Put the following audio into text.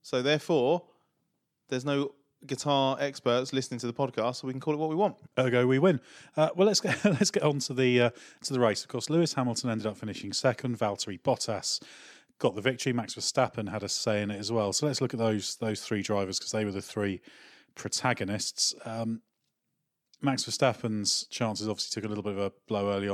so therefore, there's no guitar experts listening to the podcast, so we can call it what we want. Ergo, we win. Uh, well, let's get let's get on to the uh, to the race. Of course, Lewis Hamilton ended up finishing second. Valtteri Bottas. Got the victory. Max Verstappen had a say in it as well. So let's look at those those three drivers because they were the three protagonists. Um, Max Verstappen's chances obviously took a little bit of a blow early